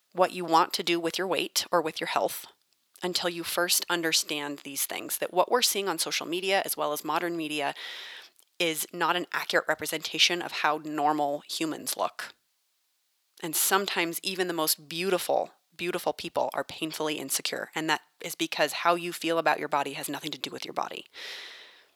what you want to do with your weight or with your health until you first understand these things that what we're seeing on social media, as well as modern media, is not an accurate representation of how normal humans look. And sometimes, even the most beautiful, beautiful people are painfully insecure. And that is because how you feel about your body has nothing to do with your body.